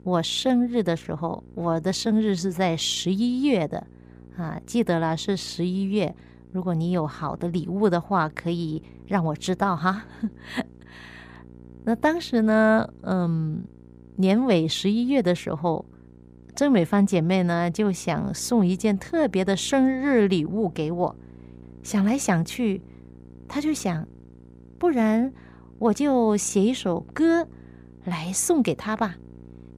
我生日的时候，我的生日是在十一月的啊，记得了是十一月。如果你有好的礼物的话，可以让我知道哈。那当时呢，嗯。年尾十一月的时候，郑美芳姐妹呢就想送一件特别的生日礼物给我。想来想去，她就想，不然我就写一首歌来送给她吧